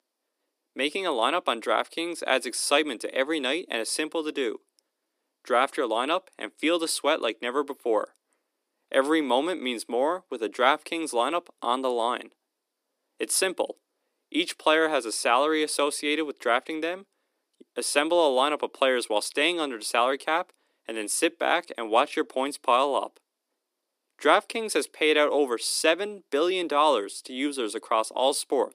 Making a lineup on DraftKings adds excitement to every night and is simple to do. Draft your lineup and feel the sweat like never before. Every moment means more with a DraftKings lineup on the line. It's simple. Each player has a salary associated with drafting them. Assemble a lineup of players while staying under the salary cap, and then sit back and watch your points pile up. DraftKings has paid out over $7 billion to users across all